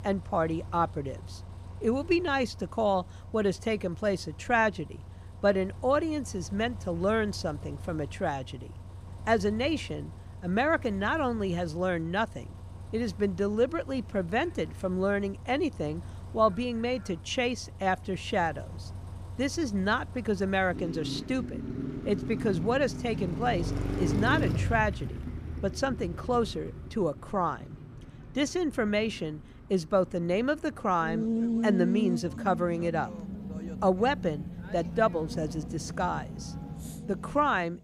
and party operatives. It will be nice to call what has taken place a tragedy. But an audience is meant to learn something from a tragedy. As a nation, America not only has learned nothing, it has been deliberately prevented from learning anything while being made to chase after shadows. This is not because Americans are stupid. It's because what has taken place is not a tragedy, but something closer to a crime. Disinformation is both the name of the crime and the means of covering it up. A weapon that doubles as a disguise. The crime